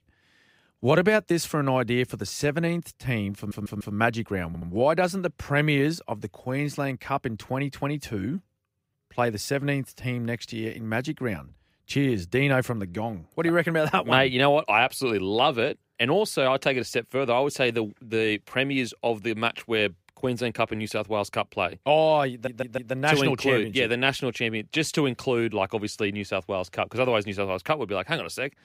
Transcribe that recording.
What about this for an idea for the 17th team for Magic Round? Why doesn't the premiers of the Queensland Cup in 2022 play the 17th team next year in Magic Round? Cheers, Dino from the Gong. What do you reckon about that one? Mate, you know what? I absolutely love it. And also, I take it a step further. I would say the the premiers of the match where Queensland Cup and New South Wales Cup play. Oh, the national champion! Yeah, the national champion. Just to include, like, obviously New South Wales Cup, because otherwise New South Wales Cup would be like, hang on a sec.